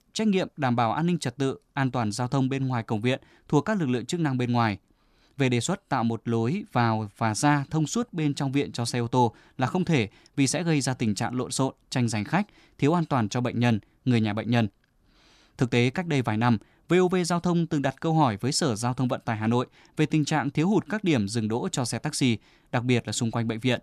trách nhiệm đảm bảo an ninh trật tự, an toàn giao thông bên ngoài cổng viện thuộc các lực lượng chức năng bên ngoài. Về đề xuất tạo một lối vào và ra thông suốt bên trong viện cho xe ô tô là không thể vì sẽ gây ra tình trạng lộn xộn, tranh giành khách, thiếu an toàn cho bệnh nhân, người nhà bệnh nhân. Thực tế cách đây vài năm, VOV Giao thông từng đặt câu hỏi với Sở Giao thông Vận tải Hà Nội về tình trạng thiếu hụt các điểm dừng đỗ cho xe taxi, đặc biệt là xung quanh bệnh viện.